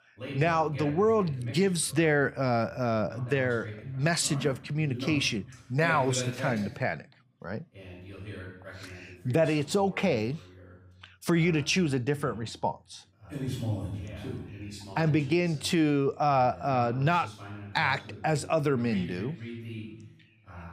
Now the world gives their uh, uh, their message of communication Now's the time to panic right that it's okay for you to choose a different response. And begin to uh, uh, not act as other men do,